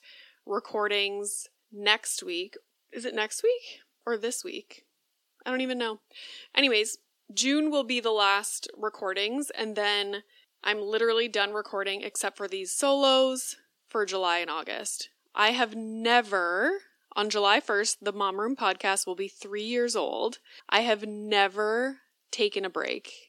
recordings next week. Is it next week or this week? I don't even know. Anyways, June will be the last recordings and then I'm literally done recording except for these solos for July and August. I have never, on July 1st, the Mom Room podcast will be three years old. I have never taken a break